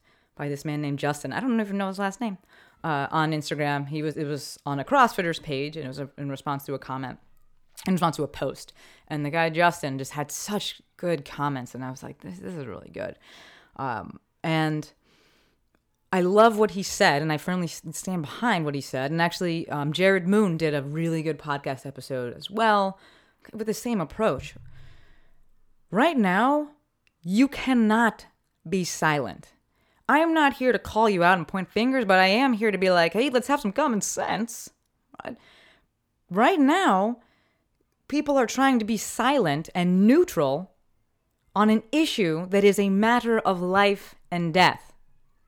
by this man named Justin. I don't even know his last name uh, on Instagram. He was it was on a CrossFitter's page, and it was a, in response to a comment, in response to a post. And the guy Justin just had such good comments, and I was like, this, this is really good. Um, and I love what he said, and I firmly stand behind what he said. And actually, um, Jared Moon did a really good podcast episode as well with the same approach. Right now, you cannot be silent. I am not here to call you out and point fingers, but I am here to be like, hey, let's have some common sense. Right now, people are trying to be silent and neutral on an issue that is a matter of life and death.